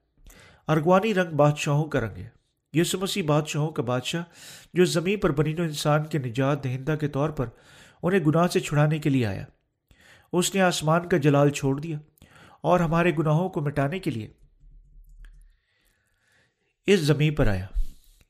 بادشاہ جو زمین پر بنی و انسان کے نجات دہندہ کے طور پر انہیں گناہ سے چھڑانے کے لیے آیا اس نے آسمان کا جلال چھوڑ دیا اور ہمارے گناہوں کو مٹانے کے لیے اس زمین پر آیا